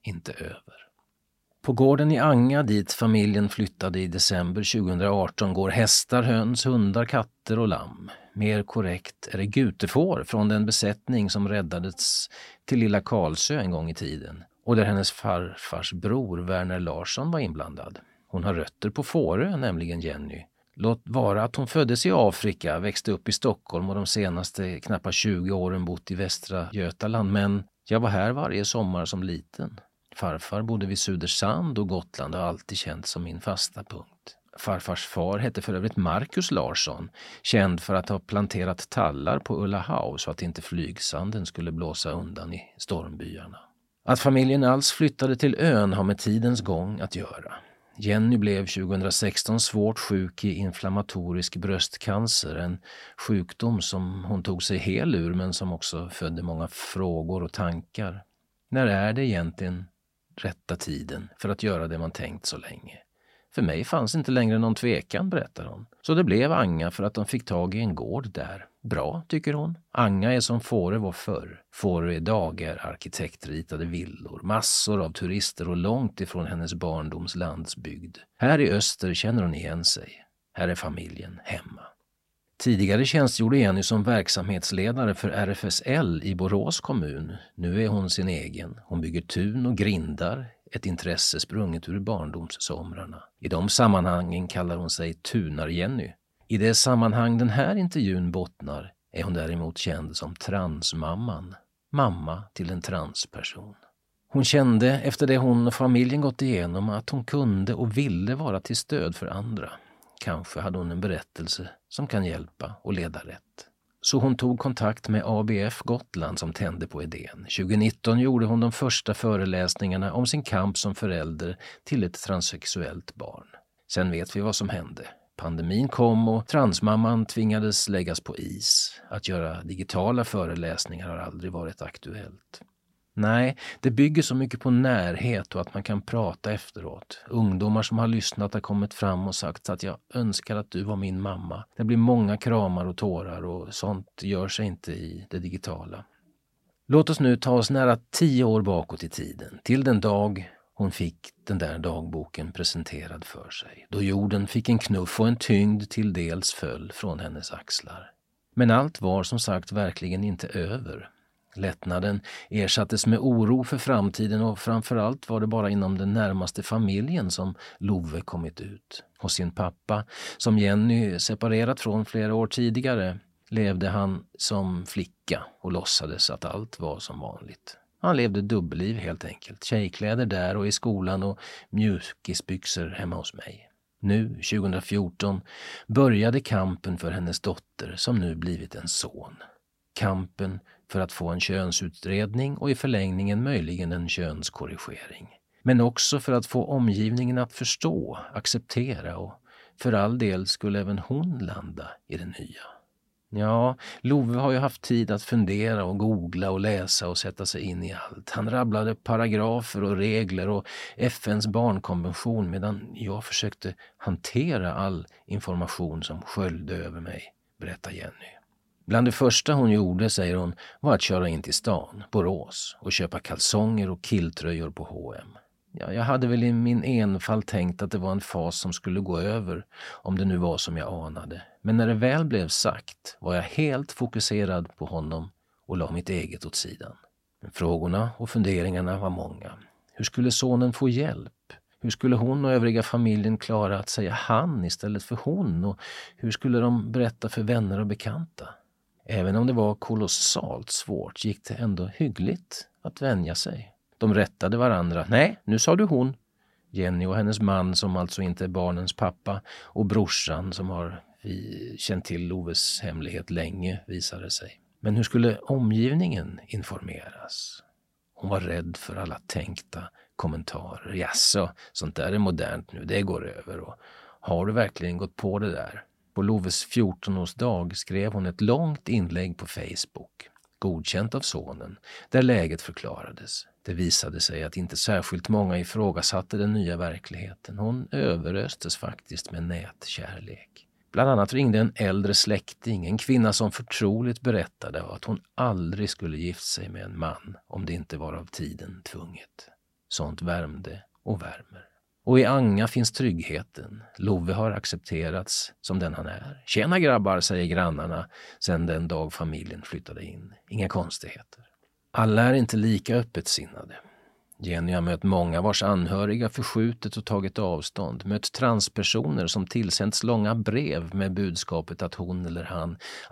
inte över. På gården i Anga dit familjen flyttade i december 2018 går hästar, höns, hundar, katter och lamm. Mer korrekt är det Gutefår från den besättning som räddades till lilla Karlsö en gång i tiden. Och där hennes farfars bror, Werner Larsson, var inblandad. Hon har rötter på Fårö, nämligen Jenny. Låt vara att hon föddes i Afrika, växte upp i Stockholm och de senaste knappt 20 åren bott i Västra Götaland, men jag var här varje sommar som liten. Farfar bodde vid Sudersand och Gotland har alltid känt som min fasta punkt. Farfars far hette för övrigt Marcus Larsson, känd för att ha planterat tallar på Ulla hau, så att inte flygsanden skulle blåsa undan i stormbyarna. Att familjen alls flyttade till ön har med tidens gång att göra. Jenny blev 2016 svårt sjuk i inflammatorisk bröstcancer. En sjukdom som hon tog sig hel ur men som också födde många frågor och tankar. När är det egentligen rätta tiden för att göra det man tänkt så länge? För mig fanns inte längre någon tvekan, berättar hon. Så det blev Anga för att de fick tag i en gård där. Bra, tycker hon. Anga är som före var förr. Före i dagar, arkitektritade villor, massor av turister och långt ifrån hennes barndoms landsbygd. Här i öster känner hon igen sig. Här är familjen hemma. Tidigare tjänstgjorde Jenny som verksamhetsledare för RFSL i Borås kommun. Nu är hon sin egen. Hon bygger tun och grindar ett intresse sprunget ur barndomssomrarna. I de sammanhangen kallar hon sig Tunar-Jenny. I det sammanhang den här intervjun bottnar är hon däremot känd som transmamman, mamma till en transperson. Hon kände efter det hon och familjen gått igenom att hon kunde och ville vara till stöd för andra. Kanske hade hon en berättelse som kan hjälpa och leda rätt. Så hon tog kontakt med ABF Gotland som tände på idén. 2019 gjorde hon de första föreläsningarna om sin kamp som förälder till ett transsexuellt barn. Sen vet vi vad som hände. Pandemin kom och transmamman tvingades läggas på is. Att göra digitala föreläsningar har aldrig varit aktuellt. Nej, det bygger så mycket på närhet och att man kan prata efteråt. Ungdomar som har lyssnat har kommit fram och sagt att jag önskar att du var min mamma. Det blir många kramar och tårar och sånt gör sig inte i det digitala. Låt oss nu ta oss nära tio år bakåt i tiden. Till den dag hon fick den där dagboken presenterad för sig. Då jorden fick en knuff och en tyngd till dels föll från hennes axlar. Men allt var som sagt verkligen inte över. Lättnaden ersattes med oro för framtiden och framförallt var det bara inom den närmaste familjen som Love kommit ut. Hos sin pappa, som Jenny separerat från flera år tidigare, levde han som flicka och låtsades att allt var som vanligt. Han levde dubbelliv helt enkelt, tjejkläder där och i skolan och mjukisbyxor hemma hos mig. Nu, 2014, började kampen för hennes dotter som nu blivit en son. Kampen för att få en könsutredning och i förlängningen möjligen en könskorrigering. Men också för att få omgivningen att förstå, acceptera och för all del skulle även hon landa i det nya. Ja, Love har ju haft tid att fundera och googla och läsa och sätta sig in i allt. Han rabblade paragrafer och regler och FNs barnkonvention medan jag försökte hantera all information som sköljde över mig, berättar Jenny. Bland det första hon gjorde, säger hon, var att köra in till stan, på Rås och köpa kalsonger och killtröjor på H&M. Ja, jag hade väl i min enfald tänkt att det var en fas som skulle gå över, om det nu var som jag anade. Men när det väl blev sagt var jag helt fokuserad på honom och la mitt eget åt sidan. Men frågorna och funderingarna var många. Hur skulle sonen få hjälp? Hur skulle hon och övriga familjen klara att säga han istället för hon och hur skulle de berätta för vänner och bekanta? Även om det var kolossalt svårt gick det ändå hyggligt att vänja sig. De rättade varandra. Nej, nu sa du hon! Jenny och hennes man, som alltså inte är barnens pappa, och brorsan, som har känt till Loves hemlighet länge, visade sig. Men hur skulle omgivningen informeras? Hon var rädd för alla tänkta kommentarer. Jaså, sånt där är modernt nu, det går över. Och har du verkligen gått på det där? På Loves 14-årsdag skrev hon ett långt inlägg på Facebook, godkänt av sonen, där läget förklarades. Det visade sig att inte särskilt många ifrågasatte den nya verkligheten. Hon överöstes faktiskt med nätkärlek. Bland annat ringde en äldre släkting, en kvinna som förtroligt berättade att hon aldrig skulle gifta sig med en man om det inte var av tiden tvunget. Sånt värmde och värmer. Och i Anga finns tryggheten. Love har accepterats som den han är. ”Tjena grabbar”, säger grannarna sen den dag familjen flyttade in. Inga konstigheter. Alla är inte lika öppet sinnade. Jenny har mött många vars anhöriga förskjutet och tagit avstånd. Mött transpersoner som tillsänts långa brev med budskapet att hon eller han